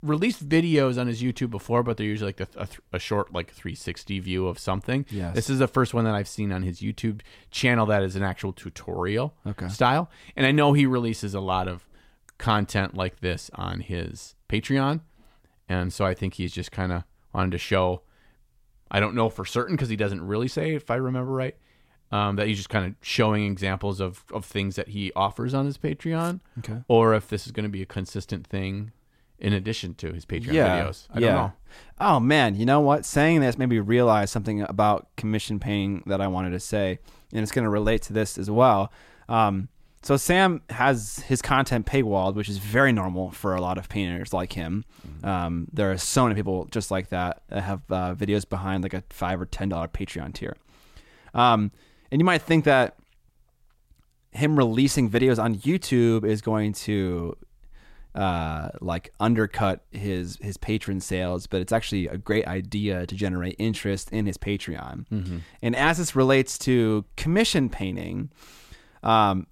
released videos on his YouTube before, but they're usually like a, th- a short, like 360 view of something. yeah This is the first one that I've seen on his YouTube channel that is an actual tutorial okay. style. And I know he releases a lot of content like this on his Patreon. And so I think he's just kind of wanted to show, I don't know for certain, cause he doesn't really say if I remember right, um, that he's just kind of showing examples of, of things that he offers on his Patreon okay. or if this is going to be a consistent thing in addition to his Patreon yeah. videos. I yeah. don't know. Oh man, you know what saying this, made me realize something about commission paying that I wanted to say, and it's going to relate to this as well. Um, so Sam has his content paywalled, which is very normal for a lot of painters like him. Mm-hmm. Um, there are so many people just like that that have uh, videos behind like a five or ten dollar Patreon tier. Um, and you might think that him releasing videos on YouTube is going to uh, like undercut his his patron sales, but it's actually a great idea to generate interest in his Patreon. Mm-hmm. And as this relates to commission painting, um.